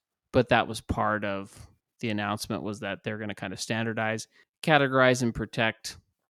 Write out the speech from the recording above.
but that was part of the announcement was that they're going to kind of standardize categorize and protect